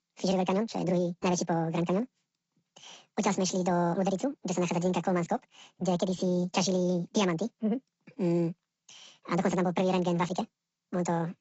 Fish River Canyon, čo je druhý, najväčší po Grand Canyon. Odtiaľ sme šli do Ludericu, kde sa nachádza denníka Kolmanskop, kde kedysi ťažili diamanty. Mm-hmm. Mm. A dokonca tam bol prvý rentgen v Afrike.